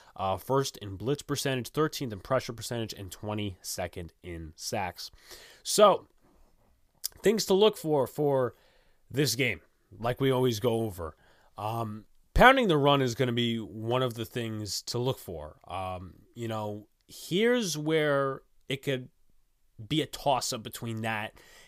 1st uh, in blitz percentage, 13th in pressure percentage, and 22nd in sacks. So, Things to look for for this game, like we always go over. Um, pounding the run is going to be one of the things to look for. Um, you know, here's where it could be a toss up between that